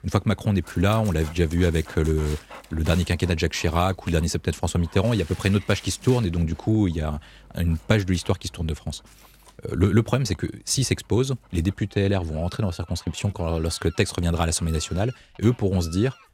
une fois que Macron n'est plus là, on l'a déjà vu avec le, le dernier quinquennat de Jacques Chirac ou le dernier peut de François Mitterrand. Il y a à peu près une autre page qui se tourne et donc du coup, il y a une page de l'histoire qui se tourne de France. Le, le problème, c'est que si s'expose, les députés LR vont rentrer dans la circonscription quand, lorsque le texte reviendra à l'Assemblée nationale et eux pourront se dire.